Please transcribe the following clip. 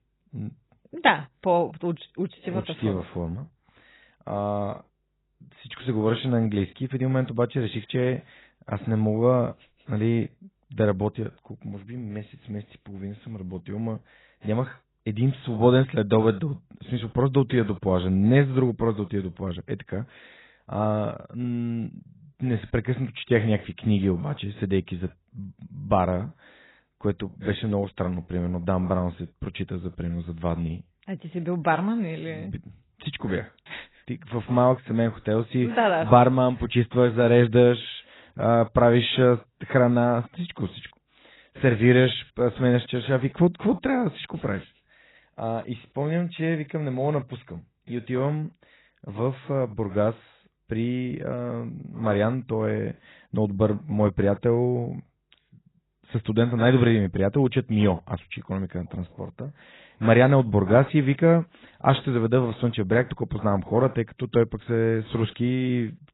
Да, по учтива форма. форма. А, всичко се говореше на английски. В един момент обаче реших, че аз не мога нали, да работя. Колко, може би месец, месец и половина съм работил, но нямах един свободен следобед, да, в смисъл просто да отида до плажа, не за друго просто да отида до плажа. Е така. А, м- не се прекъснато четях някакви книги обаче, седейки за бара, което беше много странно, примерно. Дан Браун се прочита за примерно, за два дни. А ти си бил барман или? Всичко бях. Ти в малък семейен хотел си да, да. барман, почистваш, зареждаш, правиш храна, всичко, всичко. Сервираш, сменяш чаша, ви какво, какво трябва всичко правиш? А, и си че викам, не мога да напускам. И отивам в а, Бургас при Мариан. Той е много добър мой приятел. С студента, най-добрия ми приятел, учат Мио. Аз учи економика на транспорта. Мариан е от Бургас и вика, аз ще заведа в Слънчев бряг, тук познавам хора, тъй като той пък се с руски